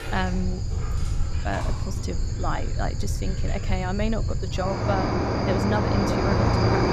a positive light like just thinking okay I may not have got the job but it was another interview I got to